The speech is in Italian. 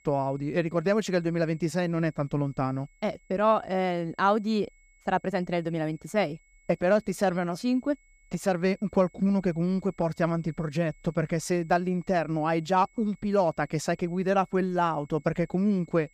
Audi. E Ricordiamoci che il 2026 non è tanto lontano, eh, però eh, Audi sarà presente nel 2026, e però ti servono una... 5. Ti serve qualcuno che comunque porti avanti il progetto perché se dall'interno hai già un pilota che sai che guiderà quell'auto perché comunque